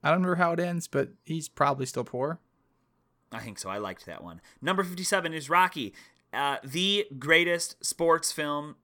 don't remember how it ends, but he's probably still poor. I think so. I liked that one. Number 57 is Rocky, uh, the greatest sports film